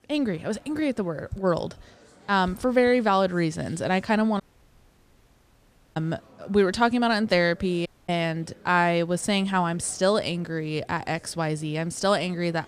angry i was angry at the wor- world um, for very valid reasons and i kind of want um we were talking about it in therapy and i was saying how i'm still angry at xyz i'm still angry that